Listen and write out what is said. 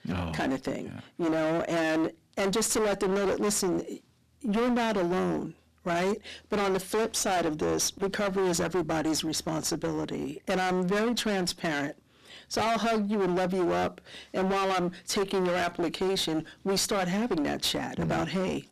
kind of thing, yeah. you know, and and just to let them know that, listen, you're not alone. Right, but on the flip side of this, recovery is everybody's responsibility, and I'm very transparent. So I'll hug you and love you up, and while I'm taking your application, we start having that chat about,